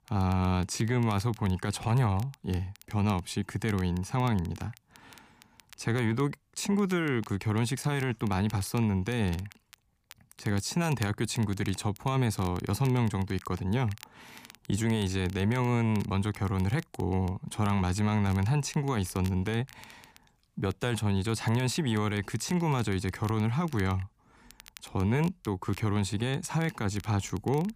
아, 지금 와서 보니까 전혀, 예, 변화 없이 그대로인 상황입니다. 제가 유독 친구들 그 결혼식 사회를 또 많이 봤었는데 제가 친한 대학교 친구들이 저 포함해서 6명 정도 있거든요. 이 중에 이제 4명은 먼저 결혼을 했고 저랑 마지막 남은 한 친구가 있었는데 몇달 전이죠. 작년 12월에 그 친구마저 이제 결혼을 하고요. 저는 또그 결혼식에 사회까지 봐주고